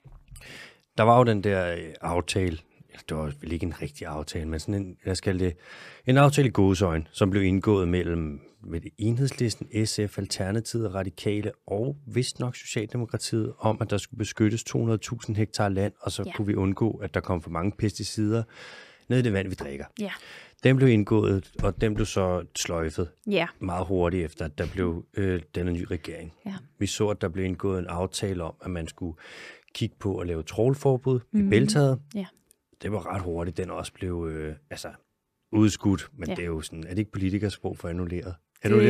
Der var jo den der aftale. Det var vel ikke en rigtig aftale, men sådan en. skal det? En aftale i godsøjen, som blev indgået mellem det, enhedslisten SF, Alternativet, Radikale og Vist nok Socialdemokratiet om, at der skulle beskyttes 200.000 hektar land, og så yeah. kunne vi undgå, at der kom for mange pesticider ned i det vand, vi drikker. Yeah. Den blev indgået, og den blev så Ja yeah. meget hurtigt efter, at der blev øh, denne nye regering. Yeah. Vi så, at der blev indgået en aftale om, at man skulle kig på at lave trølforbud i Ja. Det var ret hurtigt, den også blev øh, altså udskudt, men yeah. det er jo sådan, er det ikke politikers for annulleret?